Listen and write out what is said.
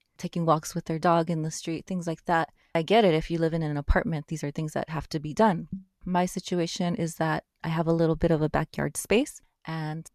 taking walks with their dog in the street, things like that. I get it. If you live in an apartment, these are things that have to be done. My situation is that I have a little bit of a backyard space, and